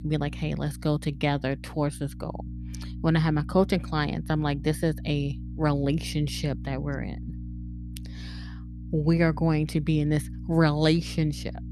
and be like, hey, let's go together towards this goal. When I have my coaching clients, I'm like, this is a relationship that we're in we are going to be in this relationship.